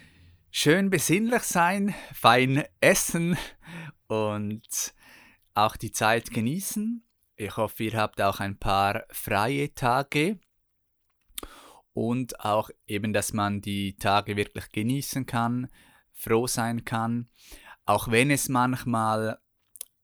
schön besinnlich sein, fein essen und auch die Zeit genießen. Ich hoffe, ihr habt auch ein paar freie Tage und auch eben, dass man die Tage wirklich genießen kann, froh sein kann. Auch wenn es manchmal